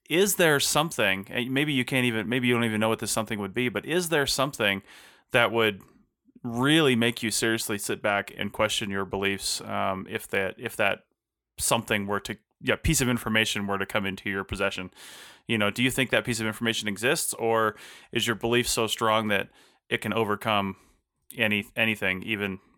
is there something, maybe you can't even, maybe you don't even know what this something would be, but is there something that would really make you seriously sit back and question your beliefs um, if that, if that something were to, yeah, piece of information were to come into your possession? You know, do you think that piece of information exists or is your belief so strong that, it can overcome any anything, even